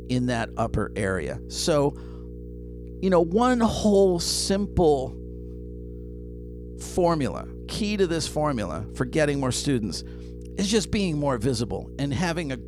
in that upper area. So, you know, one whole simple Formula key to this formula for getting more students is just being more visible and having a